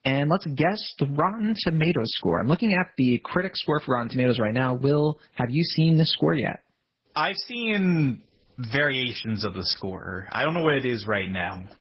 and let's guess the rotten tomatoes score i'm looking at the critic score for rotten tomatoes right now will have you seen the score yet i've seen variations of the score i don't know what it is right now.